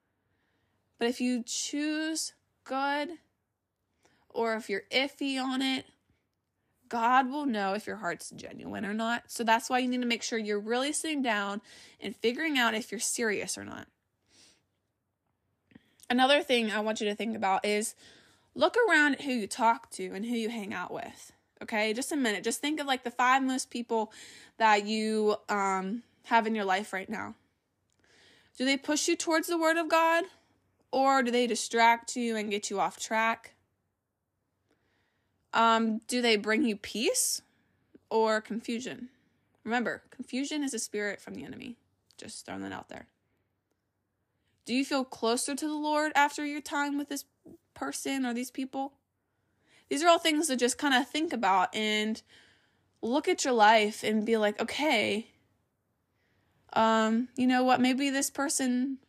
But if you choose good, or if you're iffy on it, God will know if your heart's genuine or not. So that's why you need to make sure you're really sitting down and figuring out if you're serious or not. Another thing I want you to think about is look around at who you talk to and who you hang out with. Okay, just a minute. Just think of like the five most people that you um, have in your life right now. Do they push you towards the word of God or do they distract you and get you off track? Um, do they bring you peace or confusion? Remember, confusion is a spirit from the enemy. Just throwing that out there. Do you feel closer to the Lord after your time with this person or these people? These are all things to just kind of think about and look at your life and be like, okay, um, you know what? Maybe this person